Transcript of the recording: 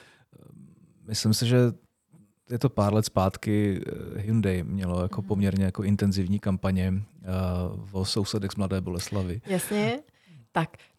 myslím si, že je to pár let zpátky, Hyundai mělo jako mm-hmm. poměrně jako intenzivní kampaně o sousedek z Mladé Boleslavy. Jasně, tak